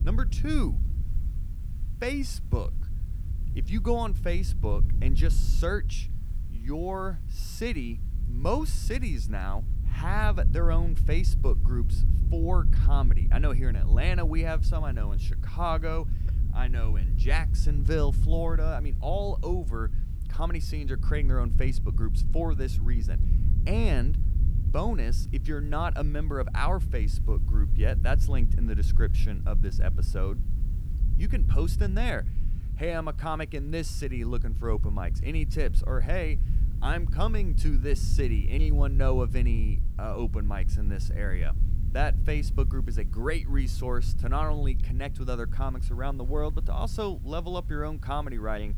Number two, Facebook. If you go on Facebook and just search your city, most cities now have their own Facebook groups for comedy. I know here in Atlanta we have some, I know in Chicago, I know in Jacksonville, Florida. I mean, all over, comedy scenes are creating their own Facebook groups for this reason. And Bonus, if you're not a member of our Facebook group yet, that's linked in the description of this episode. You can post in there, hey, I'm a comic in this city looking for open mics. Any tips? Or hey, I'm coming to this city. Anyone know of any uh, open mics in this area? That Facebook group is a great resource to not only connect with other comics around the world, but to also level up your own comedy writing